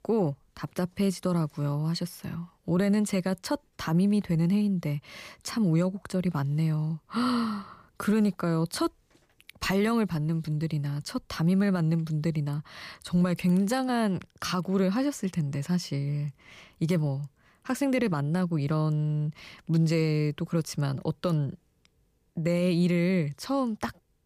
답답해지더라고요 하셨어요. 올해는 제가 첫 담임이 되는 해인데 참 우여곡절이 많네요. 헉 그러니까요. 첫. 발령을 받는 분들이나, 첫 담임을 받는 분들이나, 정말 굉장한 각오를 하셨을 텐데, 사실. 이게 뭐, 학생들을 만나고 이런 문제도 그렇지만, 어떤 내 일을 처음 딱